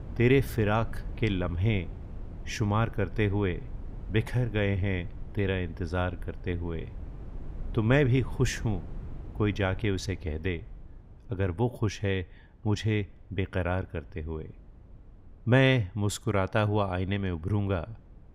तेरे फ़िराक़ के लम्हे शुमार करते हुए बिखर गए हैं तेरा इंतज़ार करते हुए तो मैं भी खुश हूँ कोई जाके उसे कह दे अगर वो खुश है मुझे बेकरार करते हुए मैं मुस्कुराता हुआ आईने में उभरूँगा